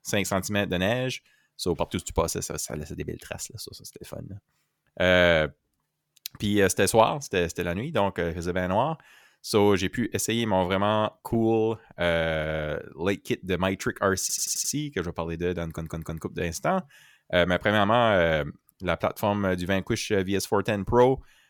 5 cm de neige. Ça, so, partout où tu passais, ça, ça laissait des belles traces, là, ça, ça c'était fun. Euh, Puis euh, c'était soir, c'était, c'était la nuit, donc il faisait bien noir. So, j'ai pu essayer mon vraiment cool euh, late kit de Matrix RC, que je vais parler de dans une couple d'instants. Euh, mais premièrement, euh, la plateforme du Vanquish VS410 Pro, euh, je